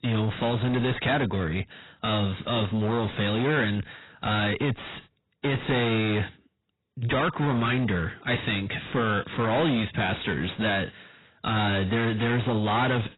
you know falls into this category of of moral failure and uh, it's it's a dark reminder i think for for all youth pastors that uh, there there's a lot of